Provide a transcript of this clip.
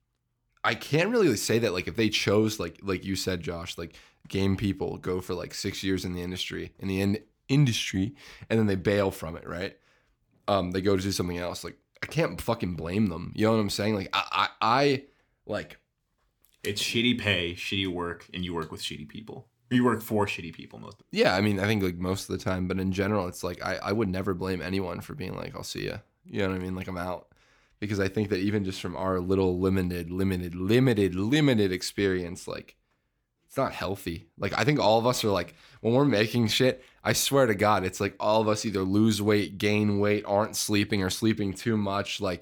I can't really say that like if they chose like like you said Josh, like game people go for like 6 years in the industry in the in- industry and then they bail from it, right? Um, they go to do something else. Like I can't fucking blame them. You know what I'm saying? Like I, I, I like, it's shitty pay, shitty work, and you work with shitty people. Or you work for shitty people most. Of the time. Yeah, I mean, I think like most of the time. But in general, it's like I, I would never blame anyone for being like, I'll see ya. You know what I mean? Like I'm out, because I think that even just from our little limited, limited, limited, limited experience, like not healthy like i think all of us are like when we're making shit i swear to god it's like all of us either lose weight gain weight aren't sleeping or sleeping too much